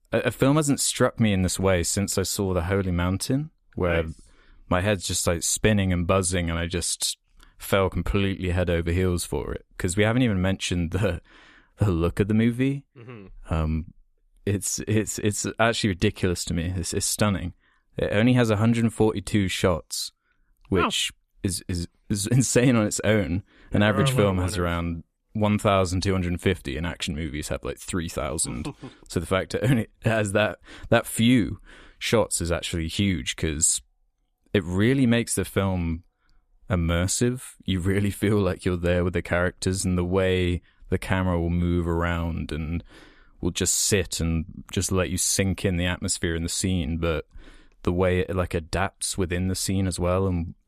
A-, a film hasn't struck me in this way since I saw The Holy Mountain, where nice. b- my head's just like spinning and buzzing, and I just fell completely head over heels for it. Because we haven't even mentioned the the look of the movie. Mm-hmm. Um, it's it's it's actually ridiculous to me. It's, it's stunning. It only has 142 shots, which oh. is-, is is insane on its own. An there average film has money. around. One thousand two hundred and fifty in action movies have like three thousand, so the fact it only has that that few shots is actually huge because it really makes the film immersive. You really feel like you are there with the characters, and the way the camera will move around and will just sit and just let you sink in the atmosphere in the scene. But the way it like adapts within the scene as well, and